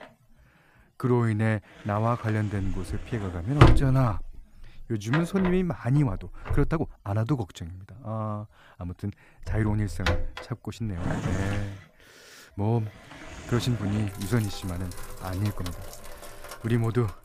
그로 인해 나와 관련된 곳에 피해가 가면 어쩌나. 요즘은 손님이 많이 와도 그렇다고 안 i 도 걱정입니다. 아아 i l oil oil oil 네. i 뭐 그러신 분이 유선이시만은 아닐 겁니다. 우리 모두